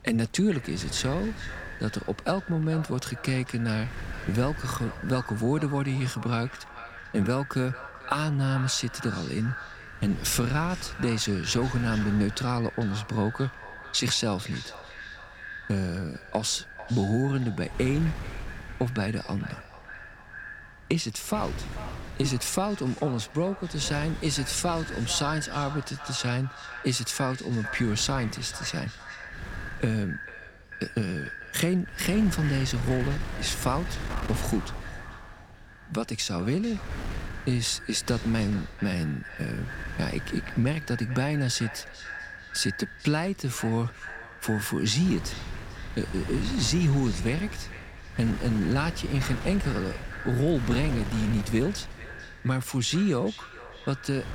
en natuurlijk is het zo dat er op elk moment wordt gekeken naar welke, ge- welke woorden worden hier gebruikt. En welke aannames zitten er al in. En verraadt deze zogenaamde neutrale ondersproker zichzelf niet. Uh, als behorende bij één of bij de ander. Is het fout? Is het fout om honest broker te zijn? Is het fout om science arbiter te zijn? Is het fout om een pure scientist te zijn? Uh, uh, geen, geen van deze rollen is fout of goed. Wat ik zou willen, is, is dat mijn. mijn uh, ja, ik, ik merk dat ik bijna zit, zit te pleiten voor: voor, voor zie het. Uh, uh, zie hoe het werkt. En, en laat je in geen enkele rol brengen die je niet wilt. Maar voorzie ook wat de